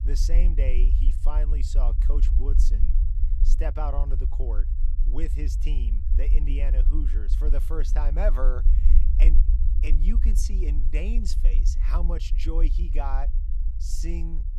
the same day he finally saw coach Woodson step out onto the court with his team the Indiana Hoosiers for the first time ever and and you could see in Dane's face how much joy he got seeing